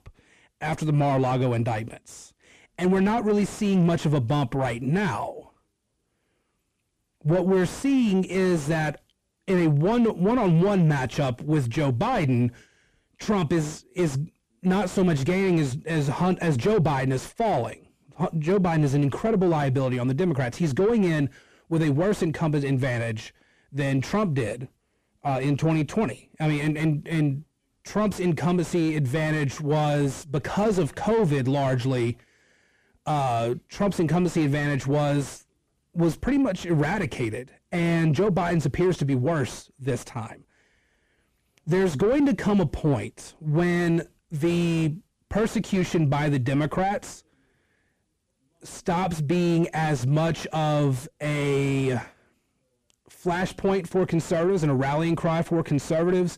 after the Mar a Lago indictments. And we're not really seeing much of a bump right now. What we're seeing is that in a one one on one matchup with Joe Biden, Trump is is not so much gaining as, as as Joe Biden is falling. Joe Biden is an incredible liability on the Democrats. He's going in with a worse incumbent advantage than Trump did uh, in twenty twenty. I mean, and, and and Trump's incumbency advantage was because of COVID largely. Uh, Trump's incumbency advantage was was pretty much eradicated and joe biden's appears to be worse this time there's going to come a point when the persecution by the democrats stops being as much of a flashpoint for conservatives and a rallying cry for conservatives